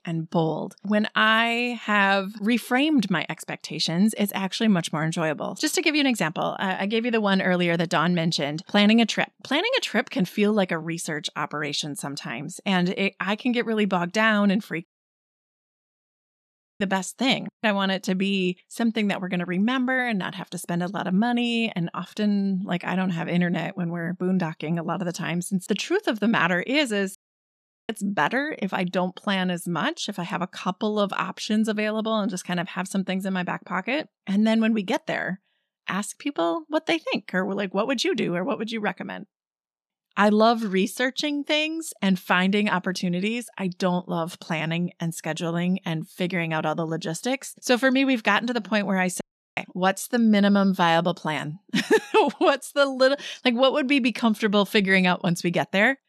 and bold when i have reframed my expectations it's actually much more enjoyable just to give you an example i gave you the one earlier that don mentioned planning a trip planning a trip can feel like a research operation sometimes and it, i can get really bogged down and freak the best thing i want it to be something that we're going to remember and not have to spend a lot of money and often like i don't have internet when we're boondocking a lot of the time since the truth of the matter is is it's better if i don't plan as much if i have a couple of options available and just kind of have some things in my back pocket and then when we get there ask people what they think or like what would you do or what would you recommend i love researching things and finding opportunities i don't love planning and scheduling and figuring out all the logistics so for me we've gotten to the point where i say okay what's the minimum viable plan what's the little like what would we be comfortable figuring out once we get there